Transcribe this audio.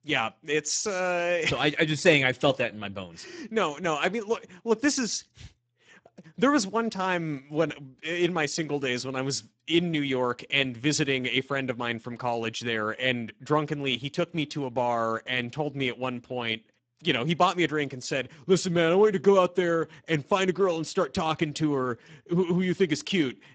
Yeah. It's. Uh... So I, I'm just saying I felt that in my bones. No, no. I mean, look, look this is there was one time when in my single days when i was in new york and visiting a friend of mine from college there and drunkenly he took me to a bar and told me at one point you know he bought me a drink and said listen man i want you to go out there and find a girl and start talking to her who, who you think is cute